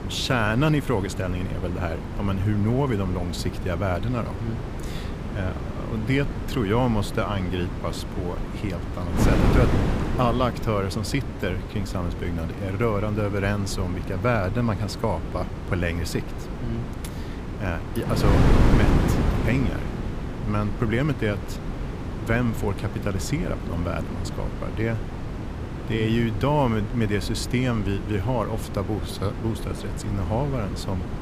Kärnan i frågeställningen är väl det här, ja men hur når vi de långsiktiga värdena? då? Mm. Uh, och Det tror jag måste angripas på helt annat sätt. Jag tror att alla aktörer som sitter kring samhällsbyggnad är rörande överens om vilka värden man kan skapa på längre sikt. Mm. Uh, i, alltså mätt i pengar. Men problemet är att vem får kapitalisera på de värden man skapar? Det, det är ju idag med, med det system vi, vi har, ofta bostadsrättsinnehavaren som,